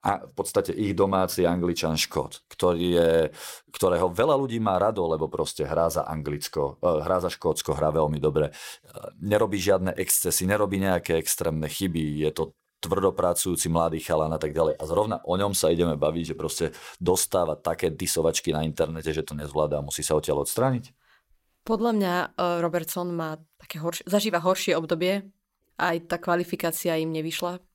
a v podstate ich domáci angličan Škód, ktorý je, ktorého veľa ľudí má rado, lebo proste hrá za Anglicko, hrá za Škótsko, hrá veľmi dobre. Nerobí žiadne excesy, nerobí nejaké extrémne chyby, je to tvrdopracujúci mladý chalán a tak ďalej. A zrovna o ňom sa ideme baviť, že proste dostáva také disovačky na internete, že to nezvládá a musí sa odtiaľ odstrániť. Podľa mňa Robertson má také horšie, zažíva horšie obdobie. Aj tá kvalifikácia im nevyšla.